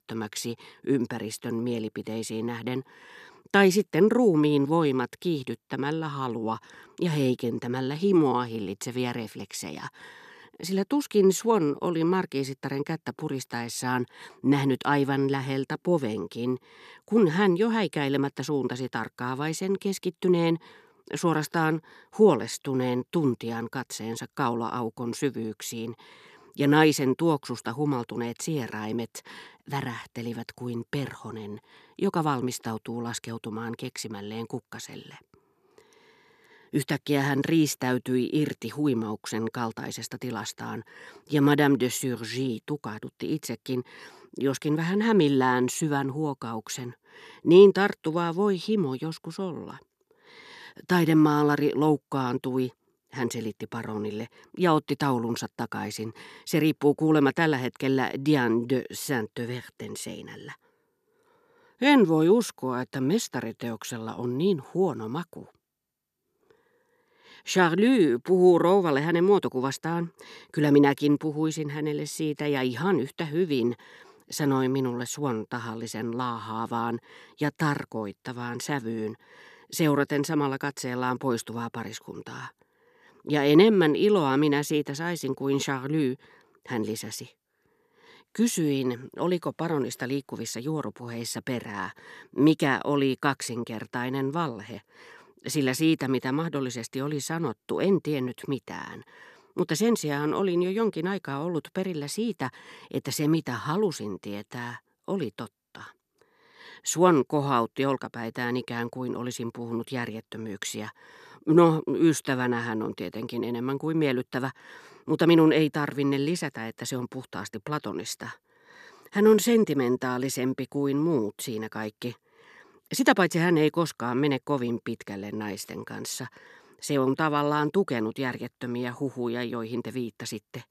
ympäristön mielipiteisiin nähden, tai sitten ruumiin voimat kiihdyttämällä halua ja heikentämällä himoa hillitseviä refleksejä sillä tuskin Swan oli markiisittaren kättä puristaessaan nähnyt aivan läheltä povenkin, kun hän jo häikäilemättä suuntasi tarkkaavaisen keskittyneen, suorastaan huolestuneen tuntiaan katseensa kaulaaukon syvyyksiin, ja naisen tuoksusta humaltuneet sieraimet värähtelivät kuin perhonen, joka valmistautuu laskeutumaan keksimälleen kukkaselle. Yhtäkkiä hän riistäytyi irti huimauksen kaltaisesta tilastaan, ja Madame de Surgi tukahdutti itsekin, joskin vähän hämillään syvän huokauksen. Niin tarttuvaa voi himo joskus olla. Taidemaalari loukkaantui, hän selitti paronille, ja otti taulunsa takaisin. Se riippuu kuulema tällä hetkellä Diane de saint verten seinällä. En voi uskoa, että mestariteoksella on niin huono maku. Charly puhuu rouvalle hänen muotokuvastaan. Kyllä minäkin puhuisin hänelle siitä ja ihan yhtä hyvin, sanoi minulle suon tahallisen laahaavaan ja tarkoittavaan sävyyn, seuraten samalla katseellaan poistuvaa pariskuntaa. Ja enemmän iloa minä siitä saisin kuin Charly, hän lisäsi. Kysyin, oliko paronista liikkuvissa juorupuheissa perää, mikä oli kaksinkertainen valhe sillä siitä, mitä mahdollisesti oli sanottu, en tiennyt mitään. Mutta sen sijaan olin jo jonkin aikaa ollut perillä siitä, että se, mitä halusin tietää, oli totta. Suon kohautti olkapäitään ikään kuin olisin puhunut järjettömyyksiä. No, ystävänä hän on tietenkin enemmän kuin miellyttävä, mutta minun ei tarvinne lisätä, että se on puhtaasti platonista. Hän on sentimentaalisempi kuin muut siinä kaikki – sitä paitsi hän ei koskaan mene kovin pitkälle naisten kanssa. Se on tavallaan tukenut järjettömiä huhuja, joihin te viittasitte.